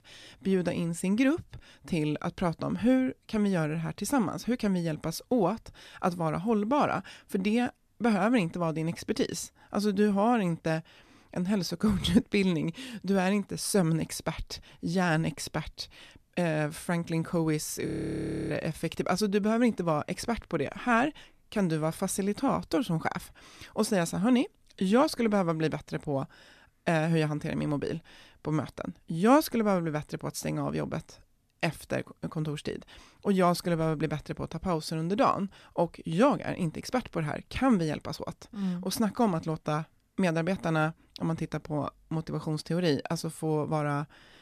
bjuda in sin grupp till att prata om hur kan vi göra det här tillsammans? Hur kan vi hjälpas åt att vara hållbara? För det behöver inte vara din expertis. Alltså du har inte en hälsocoachutbildning, du är inte sömnexpert, hjärnexpert, eh, Franklin Coeys det, effektiv, alltså du behöver inte vara expert på det, här kan du vara facilitator som chef och säga så här, hörni, jag skulle behöva bli bättre på eh, hur jag hanterar min mobil på möten, jag skulle behöva bli bättre på att stänga av jobbet efter kontorstid och jag skulle behöva bli bättre på att ta pauser under dagen och jag är inte expert på det här, kan vi hjälpas åt mm. och snacka om att låta medarbetarna, om man tittar på motivationsteori, alltså få vara